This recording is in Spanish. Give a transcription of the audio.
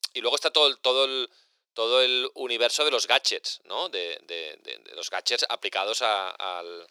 Y luego está todo, todo, el, todo el universo de los gadgets, ¿no? De, de, de, de los gadgets aplicados a, al,